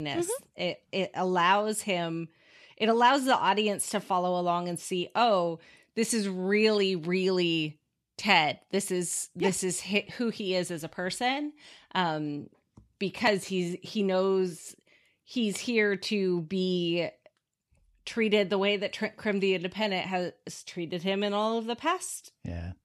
Mm-hmm. It it allows him. It allows the audience to follow along and see. Oh, this is really, really Ted. This is yeah. this is hi- who he is as a person, um, because he's he knows he's here to be treated the way that Tr- Crim, the independent, has treated him in all of the past. Yeah,